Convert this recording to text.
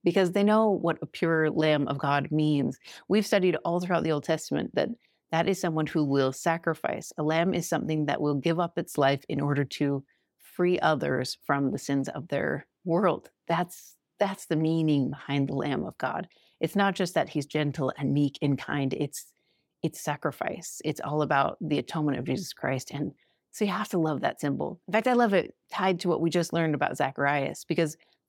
Because they know what a pure lamb of God means. We've studied all throughout the Old Testament that that is someone who will sacrifice. A lamb is something that will give up its life in order to free others from the sins of their world. That's that's the meaning behind the Lamb of God. It's not just that he's gentle and meek and kind. It's it's sacrifice. It's all about the atonement of Jesus Christ. And so you have to love that symbol. In fact, I love it tied to what we just learned about Zacharias because